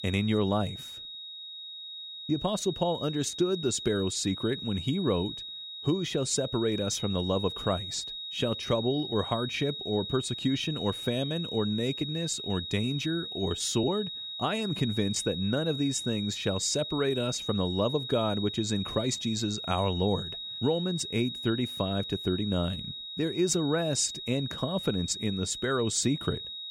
and in your life. The apostle Paul understood the sparrow's secret when he wrote, "Who shall separate us from the love of Christ? Shall trouble or hardship or persecution or famine or nakedness or danger or sword? I am convinced that none of these things shall separate us from the love of God which is in Christ Jesus our Lord." Romans 8:35-39. There is a rest and confidence in the sparrow's secret.